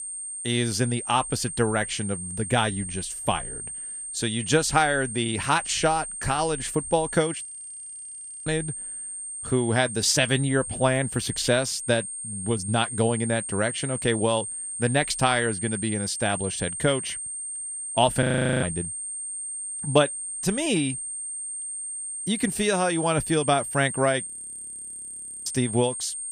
is in the opposite direction of the guy you just fired. So you just hired the hotshot college football coach that wanted, who had the seven year plan for success that was not going in that direction. Okay, well, the next hire is gonna be an established head coach, offensive minded. But to me, you can feel how you want to feel about Frank Reich. Steve Wilkes.